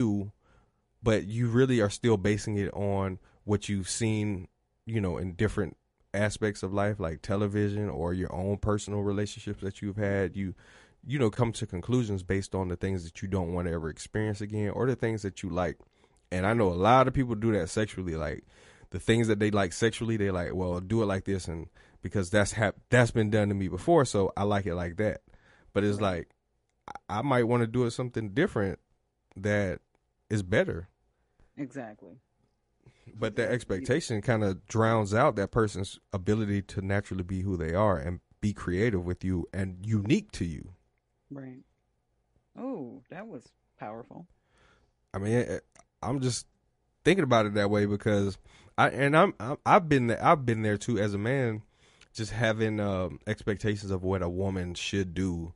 but you really are still basing it on what you've seen, you know, in different aspects of life, like television or your own personal relationships that you've had. You you know, come to conclusions based on the things that you don't want to ever experience again or the things that you like. And I know a lot of people do that sexually, like the things that they like sexually, they like, well, do it like this and because that's hap- that's been done to me before so I like it like that but it's right. like I might want to do it something different that is better Exactly. But that expectation kind of drowns out that person's ability to naturally be who they are and be creative with you and unique to you. Right. Oh, that was powerful. I mean I'm just thinking about it that way because I and I'm, I'm I've been there I've been there too as a man just having uh, expectations of what a woman should do